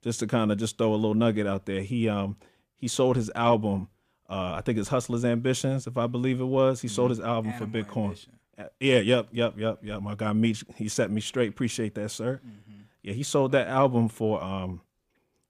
Just to kind of just throw a little nugget out there, he um, he sold his album. Uh, I think it's Hustlers Ambitions, if I believe it was. He sold his album yeah, for Bitcoin. Yeah, yep, yep, yep, yep. My guy Meach, he set me straight. Appreciate that, sir. Mm-hmm. Yeah, he sold that album for um